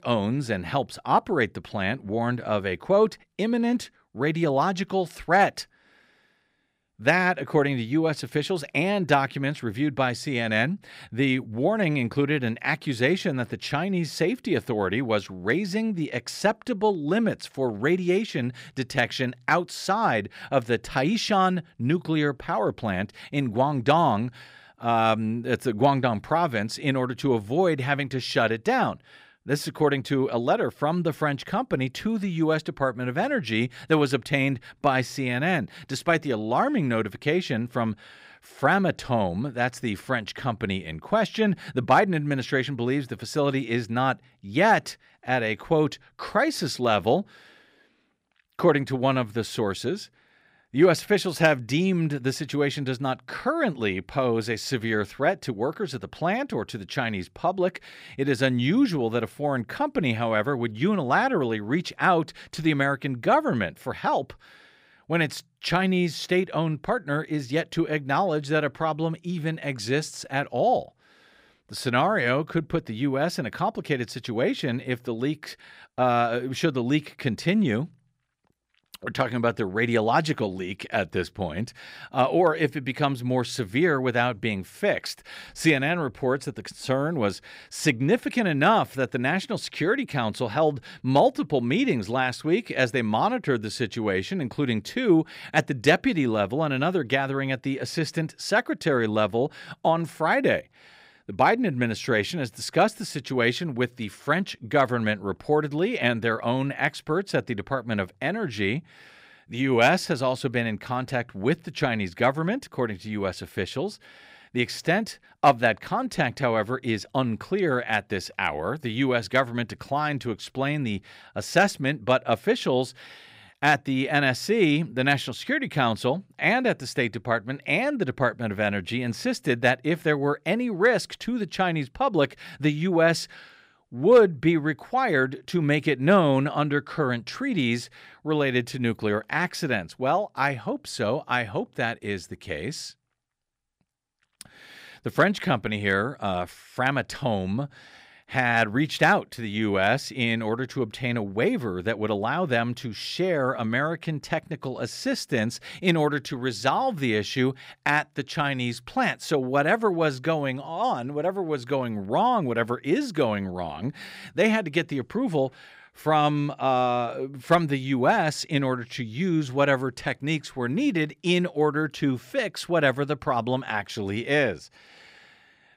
owns and helps operate the plant warned of a quote, imminent radiological threat. That, according to U.S. officials and documents reviewed by CNN, the warning included an accusation that the Chinese Safety Authority was raising the acceptable limits for radiation detection outside of the Taishan Nuclear Power Plant in Guangdong. Um, it's the Guangdong province in order to avoid having to shut it down. This is according to a letter from the French company to the U.S. Department of Energy that was obtained by CNN. Despite the alarming notification from Framatome, that's the French company in question, the Biden administration believes the facility is not yet at a quote crisis level, according to one of the sources u.s. officials have deemed the situation does not currently pose a severe threat to workers at the plant or to the chinese public. it is unusual that a foreign company, however, would unilaterally reach out to the american government for help when its chinese state-owned partner is yet to acknowledge that a problem even exists at all. the scenario could put the u.s. in a complicated situation if the leak, uh, should the leak continue. We're talking about the radiological leak at this point, uh, or if it becomes more severe without being fixed. CNN reports that the concern was significant enough that the National Security Council held multiple meetings last week as they monitored the situation, including two at the deputy level and another gathering at the assistant secretary level on Friday. The Biden administration has discussed the situation with the French government reportedly and their own experts at the Department of Energy. The U.S. has also been in contact with the Chinese government, according to U.S. officials. The extent of that contact, however, is unclear at this hour. The U.S. government declined to explain the assessment, but officials at the NSC, the National Security Council, and at the State Department and the Department of Energy insisted that if there were any risk to the Chinese public, the U.S. would be required to make it known under current treaties related to nuclear accidents. Well, I hope so. I hope that is the case. The French company here, uh, Framatome, had reached out to the U.S. in order to obtain a waiver that would allow them to share American technical assistance in order to resolve the issue at the Chinese plant. So whatever was going on, whatever was going wrong, whatever is going wrong, they had to get the approval from uh, from the U.S. in order to use whatever techniques were needed in order to fix whatever the problem actually is.